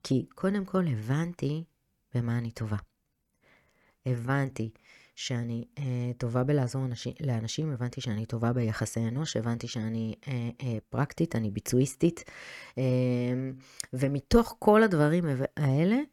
כי קודם כל הבנתי במה אני טובה. הבנתי שאני uh, טובה בלעזור לאנשים, הבנתי שאני טובה ביחסי אנוש, הבנתי שאני uh, uh, פרקטית, אני ביצועיסטית, uh, ומתוך כל הדברים האלה